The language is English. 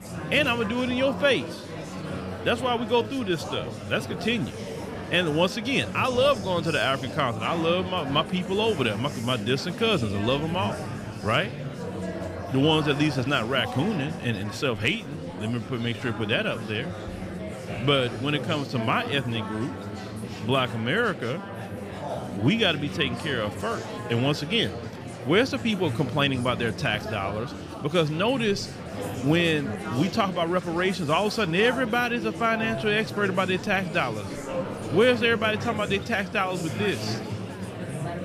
And I'ma do it in your face. That's why we go through this stuff. Let's continue. And once again, I love going to the African continent. I love my my people over there, my, my distant cousins. I love them all. Right? The ones at least that's not raccooning and, and self hating. Let me put, make sure to put that up there. But when it comes to my ethnic group, Black America, we got to be taken care of first. And once again, where's the people complaining about their tax dollars? Because notice. When we talk about reparations, all of a sudden everybody's a financial expert about their tax dollars. Where's everybody talking about their tax dollars with this?